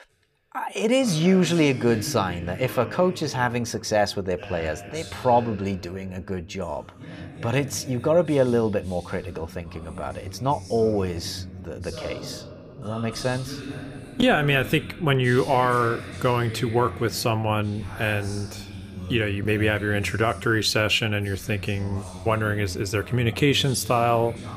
it is usually a good sign that if a coach is having success with their players, they're probably doing a good job. But it's you've got to be a little bit more critical thinking about it. It's not always the, the case. Does that make sense? Yeah, I mean, I think when you are going to work with someone and. You know, you maybe have your introductory session and you're thinking, wondering, is is their communication style